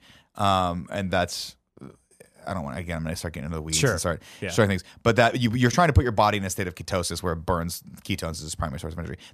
um, and that's I don't want to – again. I'm going to start getting into the weeds sure. and start yeah. starting things, but that you, you're trying to put your body in a state of ketosis where it burns ketones as its primary source of energy.